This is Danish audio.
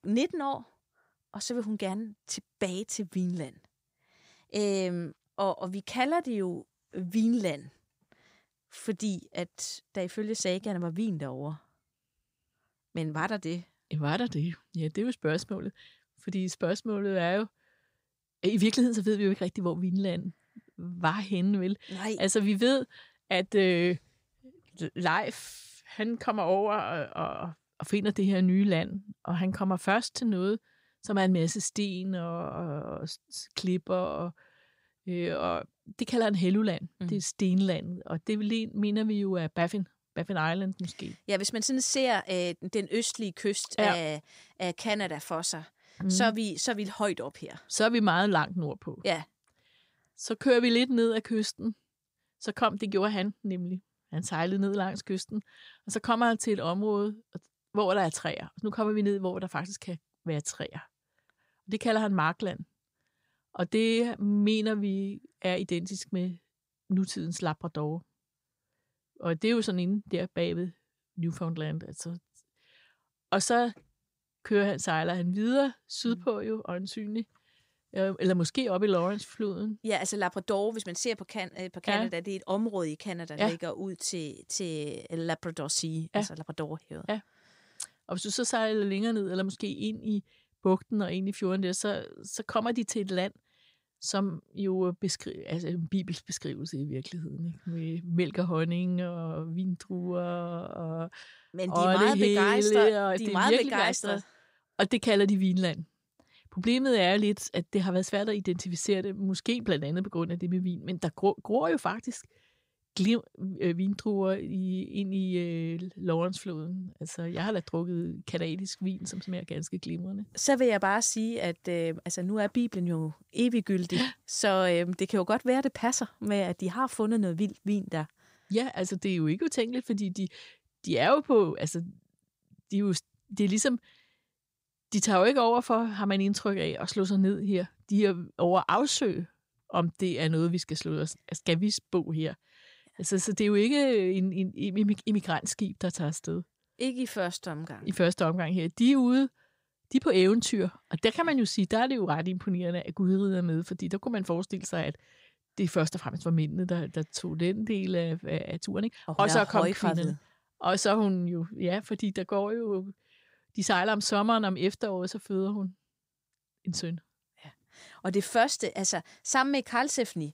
19 år, og så vil hun gerne tilbage til Vinland. Øhm, og, og vi kalder det jo Vinland, fordi at da i følge var Vin derover. Men var der det? Ja, var der det? Ja, det er jo spørgsmålet. Fordi spørgsmålet er jo, i virkeligheden så ved vi jo ikke rigtigt, hvor Vinland var henne, vel? Nej. Altså, vi ved, at øh, Leif, han kommer over og, og finder det her nye land, og han kommer først til noget, som er en masse sten og, og, og, og klipper, og, øh, og det kalder han Helluland. Mm. Det er stenlandet, stenland, og det mener vi jo er Baffin. Baffin Island måske. Ja, hvis man sådan ser øh, den østlige kyst ja. af, af Canada for sig, mm. så, er vi, så er vi højt op her. Så er vi meget langt nordpå. Ja. Så kører vi lidt ned ad kysten. Så kom det gjorde han nemlig. Han sejlede ned langs kysten. Og så kommer han til et område, hvor der er træer. Og nu kommer vi ned, hvor der faktisk kan være træer. Og det kalder han Markland. Og det mener vi er identisk med nutidens labrador og det er jo sådan en der bagved Newfoundland altså. og så kører han sejler han videre sydpå jo åndsynligt. eller måske op i Lawrence floden ja altså Labrador hvis man ser på Kanada, kan- ja. det er et område i Kanada der ja. ligger ud til til Labrador Sea ja. altså Labrador, her. ja og hvis du så sejler længere ned eller måske ind i bugten og ind i fjorden der så så kommer de til et land som jo beskri... altså, Bibels er en bibelsbeskrivelse beskrivelse i virkeligheden, ikke? med mælk og honning og vindruer og... Men de er og meget begejstrede. De er, meget det er begejster. Begejster. Og det kalder de vinland. Problemet er jo lidt, at det har været svært at identificere det, måske blandt andet på grund af det med vin, men der gror jo faktisk Glim- øh, vindruer i ind i øh, Lawrencefloden. Altså, Jeg har da drukket kanadisk vin, som smager ganske glimrende. Så vil jeg bare sige, at øh, altså, nu er Bibelen jo eviggyldig, ja. så øh, det kan jo godt være, at det passer med, at de har fundet noget vildt vin der. Ja, altså det er jo ikke utænkeligt, fordi de, de er jo på... altså De er jo de er ligesom... De tager jo ikke over for, har man indtryk af, at slå sig ned her. De er over at afsøge, om det er noget, vi skal slå os... Skal vi bo her? Altså, så det er jo ikke en immigrantskib en, en, der tager afsted. Ikke i første omgang. I første omgang her. De er ude. De er på eventyr. Og der kan man jo sige, der er det jo ret imponerende, at Gud er med. Fordi der kunne man forestille sig, at det først og fremmest var mændene, der, der tog den del af, af, af turen. Ikke? Og, hun og, hun og så er kom kvinden. Og så hun jo. Ja, fordi der går jo. De sejler om sommeren, om efteråret, så føder hun en søn. Og det første, altså sammen med Karlsefni,